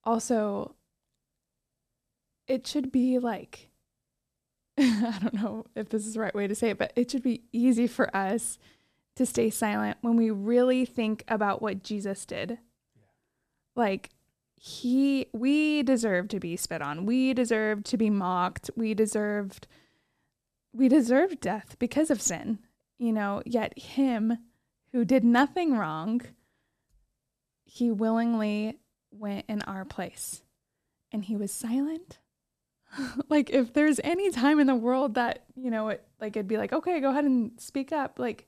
also, it should be like—I don't know if this is the right way to say it—but it should be easy for us to stay silent when we really think about what Jesus did. Yeah. Like he, we deserve to be spit on. We deserve to be mocked. We deserved—we deserved we deserve death because of sin, you know. Yet him, who did nothing wrong, he willingly went in our place and he was silent like if there's any time in the world that you know it like it'd be like okay go ahead and speak up like